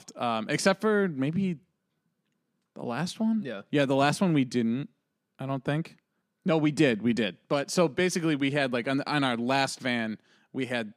um, except for maybe the last one, yeah, yeah. The last one we didn't, I don't think. No, we did, we did, but so basically, we had like on on our last van we had